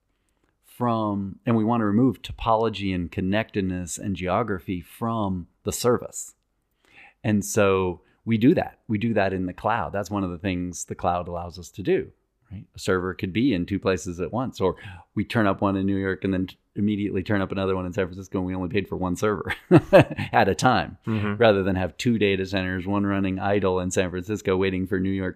from and we want to remove topology and connectedness and geography from the service and so we do that we do that in the cloud that's one of the things the cloud allows us to do right? a server could be in two places at once or we turn up one in new york and then immediately turn up another one in san francisco and we only paid for one server at a time mm-hmm. rather than have two data centers one running idle in san francisco waiting for new